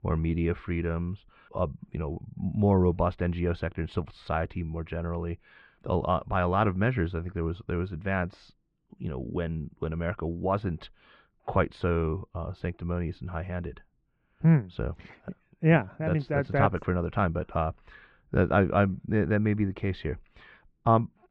more media freedoms a, you know more robust ngo sector and civil society more generally a, by a lot of measures i think there was there was advance you know when when america wasn't quite so uh, sanctimonious and high-handed hmm. so yeah that that's, means that's, that's, that's, that's a topic that's... for another time but uh, that, I, I, that may be the case here um,